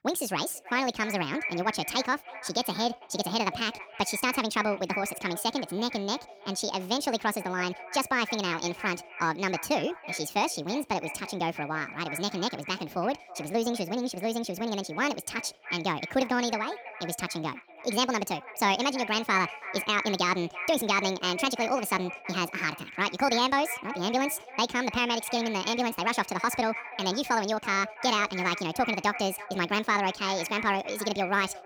Winx's race finally comes around and you watch her take off, she gets ahead, she gets ahead of the pack. But she starts having trouble with the horse that's coming second. It's neck and neck. And she eventually crosses the line just by a fingernail in front of number two. And she's first. She wins, but it was touch and go for a while, right? It was neck and neck. It was back and forward. She was losing. She was winning. She was losing. She was winning. And then she won. It was touch and go. It could have gone either way. It was touch and go. Example number two. So imagine your grandfather is out in the garden. Doing some gardening, and tragically, all of a sudden, he has a heart attack, right? You call the ambos, right? The ambulance, they come, the paramedics get him in the ambulance, they rush off to the hospital, and then you follow in your car, get out, and you're like, you know, talking to the doctors. Is my grandfather okay? Is grandpa, o- is he gonna be all right?